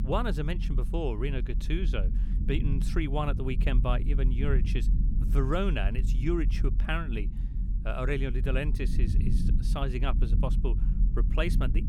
one as i mentioned before Rino Gattuso beaten 3-1 at the weekend by Ivan Juric's Verona and it's Juric who apparently uh, Aurelio Didalentis de is is sizing up as a possible Replacement. The